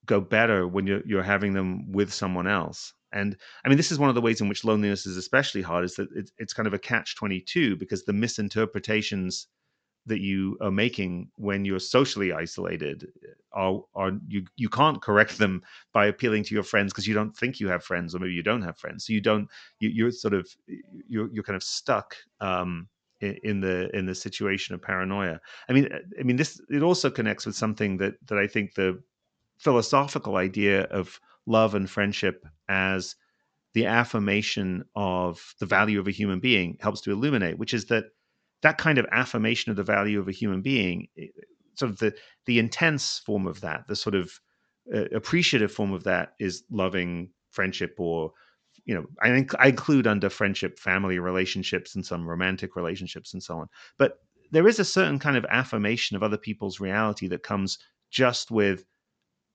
go better when you're, you're having them with someone else and i mean this is one of the ways in which loneliness is especially hard is that it's, it's kind of a catch-22 because the misinterpretations that you are making when you're socially isolated are, are you, you can't correct them by appealing to your friends because you don't think you have friends or maybe you don't have friends so you don't you, you're sort of you're, you're kind of stuck um, in the in the situation of paranoia i mean i mean this it also connects with something that that i think the philosophical idea of love and friendship as the affirmation of the value of a human being helps to illuminate which is that that kind of affirmation of the value of a human being sort of the the intense form of that the sort of uh, appreciative form of that is loving friendship or you know I, inc- I include under friendship family relationships and some romantic relationships and so on but there is a certain kind of affirmation of other people's reality that comes just with